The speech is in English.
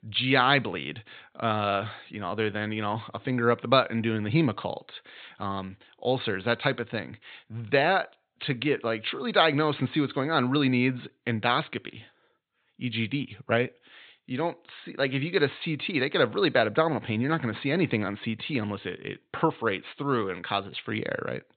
gi bleed uh you know other than you know a finger up the butt and doing the hemocult um ulcers that type of thing that to get like truly diagnosed and see what's going on really needs endoscopy egd right you don't see like if you get a CT, they get a really bad abdominal pain. You're not going to see anything on CT unless it, it perforates through and causes free air, right?